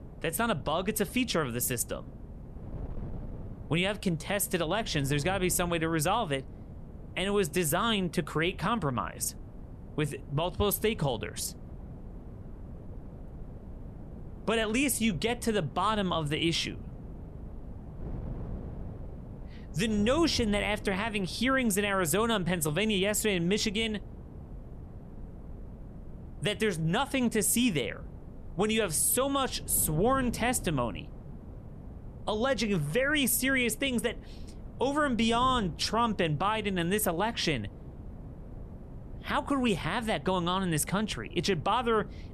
That's not a bug, it's a feature of the system. When you have contested elections, there's got to be some way to resolve it. And it was designed to create compromise with multiple stakeholders. But at least you get to the bottom of the issue. The notion that after having hearings in Arizona and Pennsylvania, yesterday in Michigan, that there's nothing to see there when you have so much sworn testimony alleging very serious things that over and beyond Trump and Biden and this election. How could we have that going on in this country? It should bother.